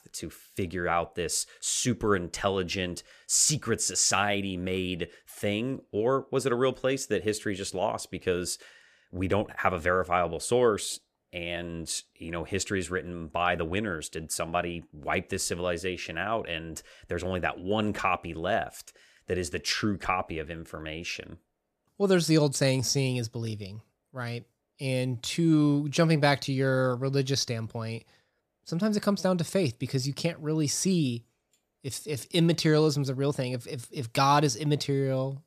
to figure out this super intelligent secret society made thing? or was it a real place that history just lost because we don't have a verifiable source? and, you know, history is written by the winners. did somebody wipe this civilization out and there's only that one copy left that is the true copy of information? well, there's the old saying, seeing is believing. right? and to, jumping back to your religious standpoint, sometimes it comes down to faith because you can't really see if if immaterialism is a real thing if, if if God is immaterial